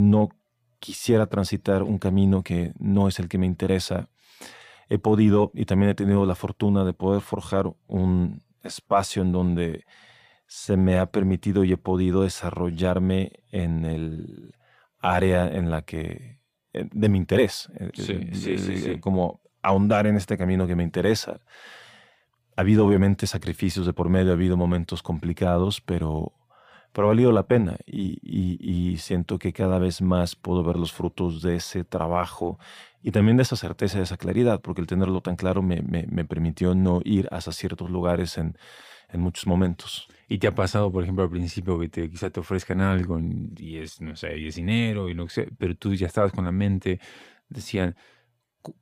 no quisiera transitar un camino que no es el que me interesa he podido y también he tenido la fortuna de poder forjar un espacio en donde se me ha permitido y he podido desarrollarme en el área en la que de mi interés como ahondar en este camino que me interesa ha habido obviamente sacrificios de por medio ha habido momentos complicados pero pero ha valido la pena y, y, y siento que cada vez más puedo ver los frutos de ese trabajo y también de esa certeza, de esa claridad, porque el tenerlo tan claro me, me, me permitió no ir hasta ciertos lugares en, en muchos momentos. Y te ha pasado, por ejemplo, al principio que te, quizá te ofrezcan algo y es, no sé, y es dinero, y sea, pero tú ya estabas con la mente, decían,